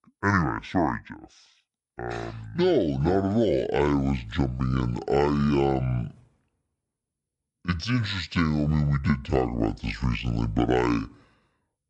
Anyway, sorry, Jeff. Um, no, not at all. I was jumping in. I um, it's interesting. I mean, we did talk about this recently, but I